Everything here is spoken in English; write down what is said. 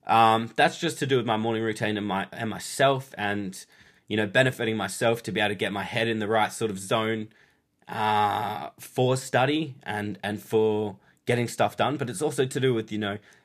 um, that's just to do with my morning routine and my and myself and you know benefiting myself to be able to get my head in the right sort of zone uh, for study and and for getting stuff done. But it's also to do with you know